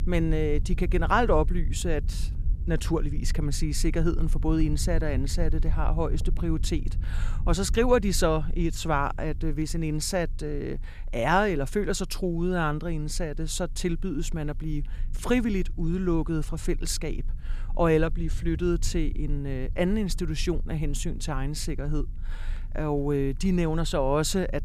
men øh, de kan generelt oplyse, at naturligvis, kan man sige, sikkerheden for både indsatte og ansatte, det har højeste prioritet. Og så skriver de så i et svar, at hvis en indsat er eller føler sig truet af andre indsatte, så tilbydes man at blive frivilligt udelukket fra fællesskab, og eller blive flyttet til en anden institution af hensyn til egen sikkerhed. Og de nævner så også, at